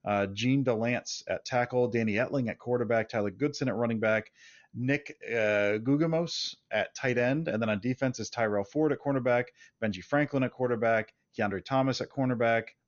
uh, gene delance at tackle danny etling at quarterback tyler goodson at running back nick uh, Gugamos at tight end and then on defense is tyrell ford at cornerback benji franklin at quarterback keandre thomas at cornerback